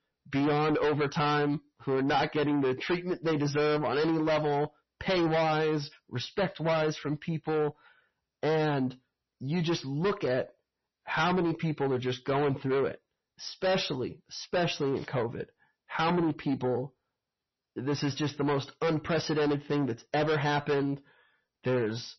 beyond overtime who are not getting the treatment they deserve on any level pay wise respect wise from people and you just look at how many people are just going through it especially especially in covid how many people this is just the most unprecedented thing that's ever happened there's